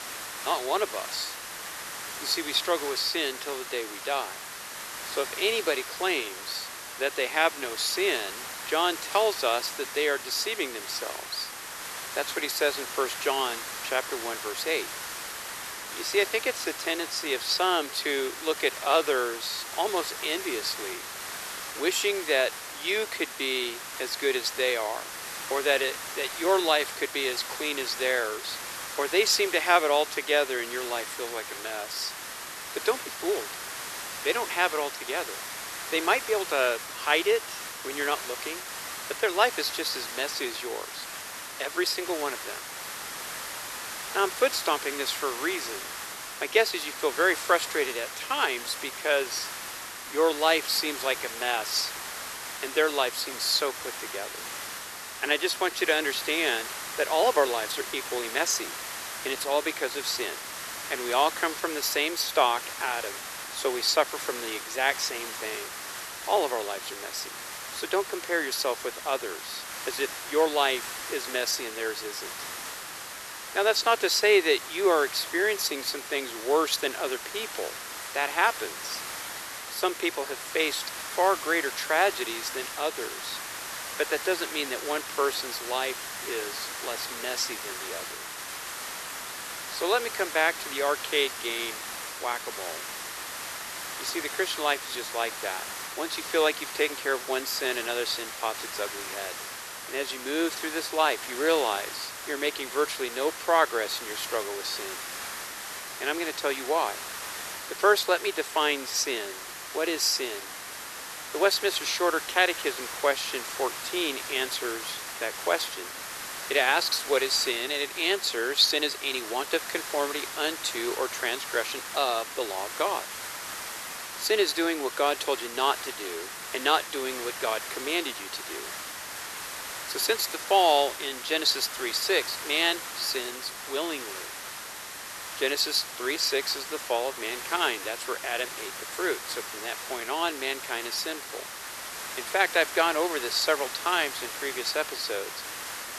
Not one of us. You see, we struggle with sin till the day we die. So if anybody claims that they have no sin john tells us that they are deceiving themselves that's what he says in 1 john chapter 1 verse 8 you see i think it's the tendency of some to look at others almost enviously wishing that you could be as good as they are or that it, that your life could be as clean as theirs or they seem to have it all together and your life feels like a mess but don't be fooled they don't have it all together. They might be able to hide it when you're not looking, but their life is just as messy as yours. Every single one of them. Now, I'm foot stomping this for a reason. My guess is you feel very frustrated at times because your life seems like a mess and their life seems so put together. And I just want you to understand that all of our lives are equally messy and it's all because of sin. And we all come from the same stock, Adam. So, we suffer from the exact same thing. All of our lives are messy. So, don't compare yourself with others as if your life is messy and theirs isn't. Now, that's not to say that you are experiencing some things worse than other people. That happens. Some people have faced far greater tragedies than others. But that doesn't mean that one person's life is less messy than the other. So, let me come back to the arcade game, Whack a Mole. You see, the Christian life is just like that. Once you feel like you've taken care of one sin, another sin pops its ugly head. And as you move through this life, you realize you're making virtually no progress in your struggle with sin. And I'm going to tell you why. But first, let me define sin. What is sin? The Westminster Shorter Catechism, question 14, answers that question. It asks, What is sin? And it answers, Sin is any want of conformity unto or transgression of the law of God. Sin is doing what God told you not to do and not doing what God commanded you to do. So, since the fall in Genesis 3 6, man sins willingly. Genesis 3 6 is the fall of mankind. That's where Adam ate the fruit. So, from that point on, mankind is sinful. In fact, I've gone over this several times in previous episodes,